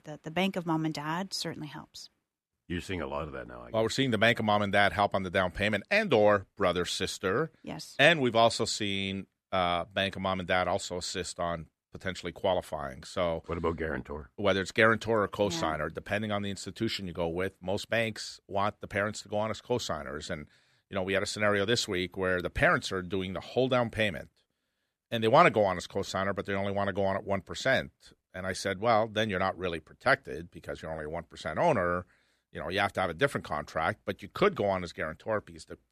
The the bank of mom and dad certainly helps. You're seeing a lot of that now. I guess. Well, we're seeing the bank of mom and dad help on the down payment and or brother sister. Yes, and we've also seen uh, bank of mom and dad also assist on. Potentially qualifying. So, what about guarantor? Whether it's guarantor or cosigner, depending on the institution you go with, most banks want the parents to go on as cosigners. And, you know, we had a scenario this week where the parents are doing the hold down payment and they want to go on as cosigner, but they only want to go on at 1%. And I said, well, then you're not really protected because you're only a 1% owner. You know, you have to have a different contract, but you could go on as guarantor because the